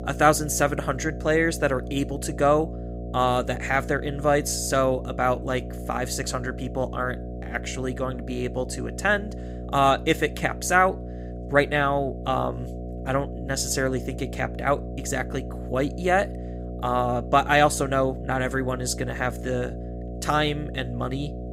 players that are able to go. Uh, that have their invites. so about like five, six hundred people aren't actually going to be able to attend. Uh, if it caps out, right now, um, I don't necessarily think it capped out exactly quite yet. Uh, but I also know not everyone is gonna have the time and money